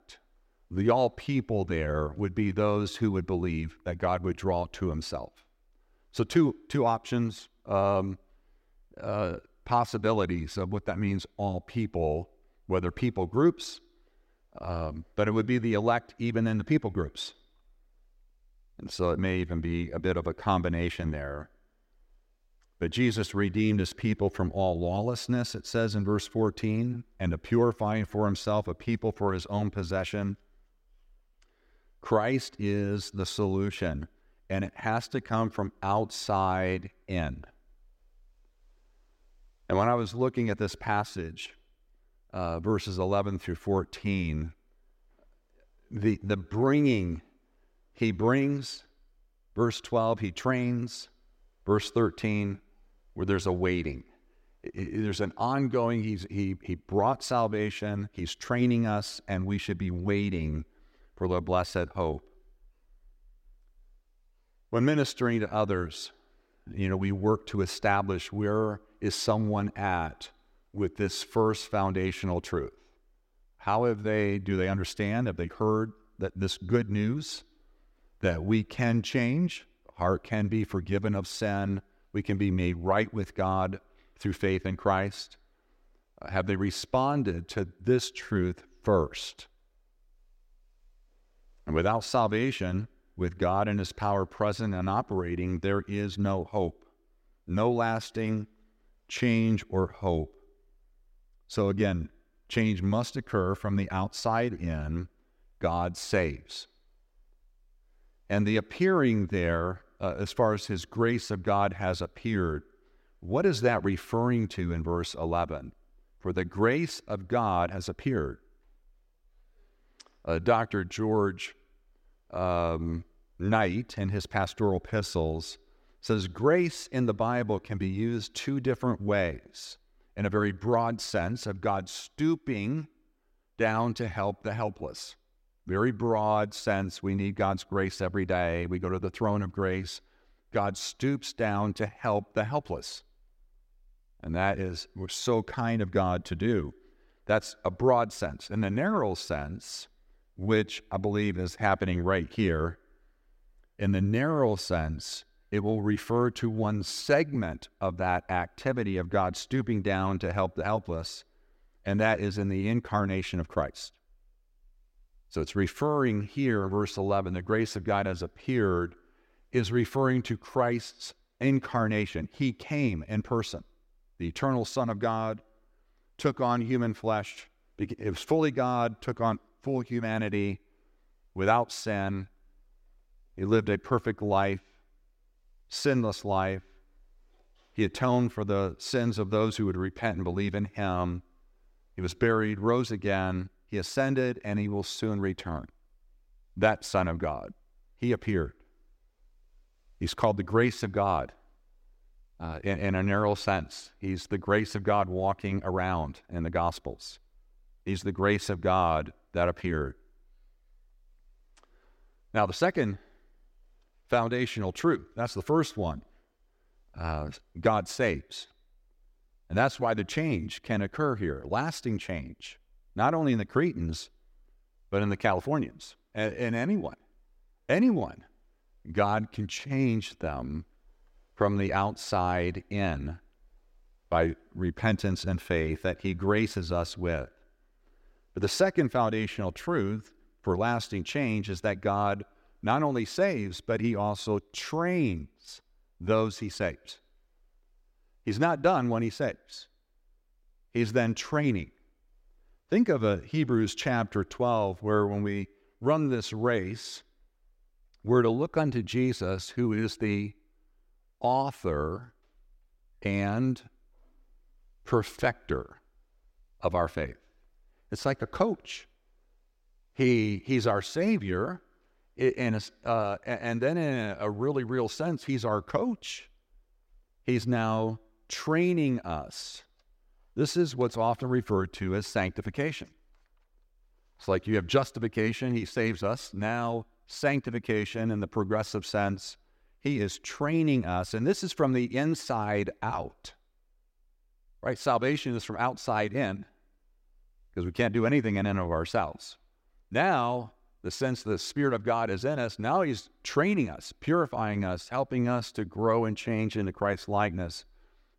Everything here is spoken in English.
The all people there would be those who would believe that God would draw to Himself. So two, two options, um, uh, possibilities of what that means: all people, whether people groups, um, but it would be the elect even in the people groups, and so it may even be a bit of a combination there. But Jesus redeemed His people from all lawlessness. It says in verse fourteen, and a purifying for Himself, a people for His own possession. Christ is the solution, and it has to come from outside in. And when I was looking at this passage, uh, verses 11 through 14, the, the bringing, he brings, verse 12, he trains, verse 13, where there's a waiting. There's an ongoing, he's, he, he brought salvation, he's training us, and we should be waiting for the blessed hope. When ministering to others, you know, we work to establish where is someone at with this first foundational truth. How have they do they understand? Have they heard that this good news that we can change, heart can be forgiven of sin, we can be made right with God through faith in Christ? Have they responded to this truth first? And without salvation, with God and his power present and operating, there is no hope, no lasting change or hope. So again, change must occur from the outside in. God saves. And the appearing there, uh, as far as his grace of God has appeared, what is that referring to in verse 11? For the grace of God has appeared. Uh, dr. george um, knight in his pastoral epistles says grace in the bible can be used two different ways. in a very broad sense of god stooping down to help the helpless. very broad sense. we need god's grace every day. we go to the throne of grace. god stoops down to help the helpless. and that is what's so kind of god to do. that's a broad sense. in the narrow sense, which I believe is happening right here, in the narrow sense, it will refer to one segment of that activity of God stooping down to help the helpless, and that is in the incarnation of Christ. So it's referring here, verse eleven, the grace of God has appeared, is referring to Christ's incarnation. He came in person, the eternal Son of God, took on human flesh. It was fully God took on full humanity without sin he lived a perfect life sinless life he atoned for the sins of those who would repent and believe in him he was buried rose again he ascended and he will soon return that son of god he appeared he's called the grace of god uh, in, in a narrow sense he's the grace of god walking around in the gospels he's the grace of god that appear now the second foundational truth that's the first one uh, god saves and that's why the change can occur here lasting change not only in the cretans but in the californians and, and anyone anyone god can change them from the outside in by repentance and faith that he graces us with the second foundational truth for lasting change is that God not only saves but he also trains those he saves. He's not done when he saves. He's then training. Think of a Hebrews chapter 12 where when we run this race we're to look unto Jesus who is the author and perfecter of our faith. It's like a coach. He, he's our Savior. In a, uh, and then, in a really real sense, He's our coach. He's now training us. This is what's often referred to as sanctification. It's like you have justification, He saves us. Now, sanctification in the progressive sense, He is training us. And this is from the inside out, right? Salvation is from outside in. Because we can't do anything in and of ourselves. Now, the sense of the Spirit of God is in us, now He's training us, purifying us, helping us to grow and change into Christ's likeness